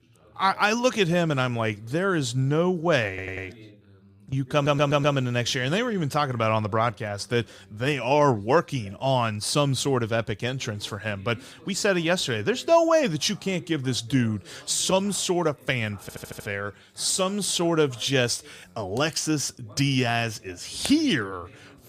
i, I look at him and i'm like there is no way you come into next year, and they were even talking about it on the broadcast that they are working on some sort of epic entrance for him. But we said it yesterday: there's no way that you can't give this dude some sort of fanfare, some sort of just Alexis Diaz is here